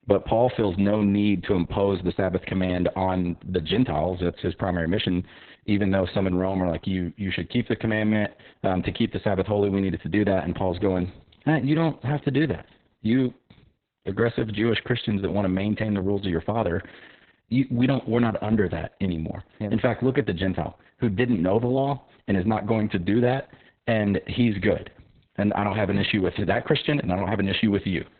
but paul feels no need to impose the sabbath command on the gentiles that's his primary mission even though some in rome are like you, you should keep the commandment um, to keep the sabbath holy we needed to do that and paul's going eh, you don't have to do that you aggressive jewish christians that want to maintain the rules of your father you, we don't we're not under that anymore yeah. in fact look at the gentile who didn't know the law and is not going to do that and he's good and i don't have an issue with that christian and i don't have an issue with you